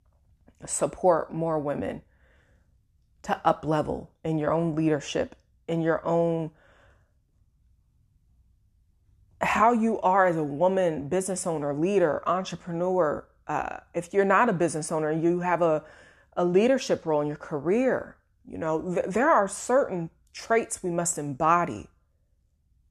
support more women to up level in your own leadership in your own how you are as a woman, business owner, leader, entrepreneur, uh, if you're not a business owner and you have a, a leadership role in your career, you know, th- there are certain traits we must embody